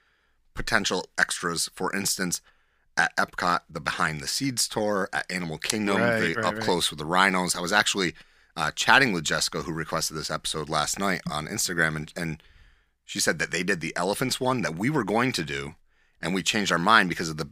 potential extras, for instance at Epcot the Behind the Seeds tour at Animal Kingdom right, the right, up right. close with the rhinos. I was actually uh, chatting with Jessica who requested this episode last night on Instagram and, and she said that they did the elephants one that we were going to do and we changed our mind because of the